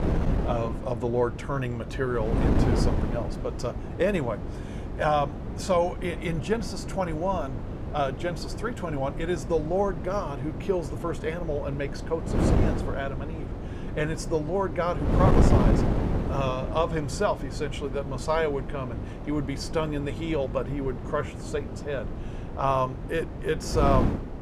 of, of the lord turning material into something else but uh, anyway um, so in, in genesis 21 uh, genesis 3.21 it is the lord god who kills the first animal and makes coats of skins for adam and eve and it's the lord god who prophesies uh, of himself essentially that messiah would come and he would be stung in the heel but he would crush satan's head um, it, it's um,